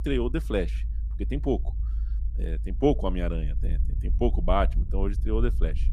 The Flash porque tem pouco é, tem pouco a Minha Aranha tem, tem tem pouco Batman então hoje estreou The Flash